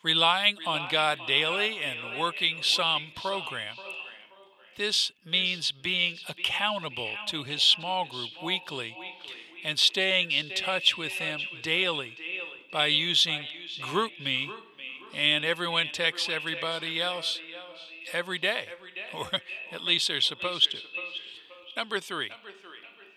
Relying on God daily and working some program, this means being accountable to His small group weekly and staying in touch with Him daily by using GroupMe, and everyone texts everybody else every day, or at least they're supposed to. Number three.